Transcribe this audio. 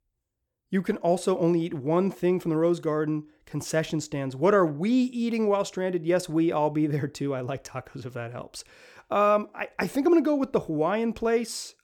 you can also only eat one thing from the rose garden concession stands what are we eating while stranded yes we all be there too i like tacos if that helps um, I, I think i'm gonna go with the hawaiian place